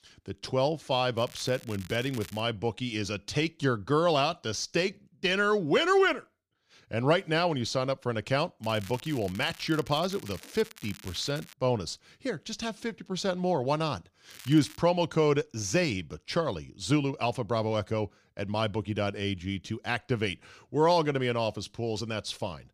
the 12 5 upset when betting with my bookie is a take your girl out the stake dinner winner winner and right now when you sign up for an account my bookie will match your deposit with a 50% bonus here just have 50% more why not use promo code zabe charlie zulu alpha bravo echo at mybookie.ag to activate we're all going to be in office pools and that's fine